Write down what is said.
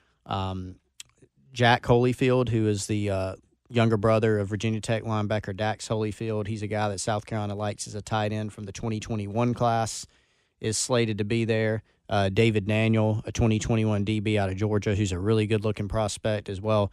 Um, Jack Holyfield, who is the, uh, Younger brother of Virginia Tech linebacker Dax Holyfield, he's a guy that South Carolina likes as a tight end from the 2021 class, is slated to be there. Uh, David Daniel, a 2021 DB out of Georgia, who's a really good-looking prospect as well,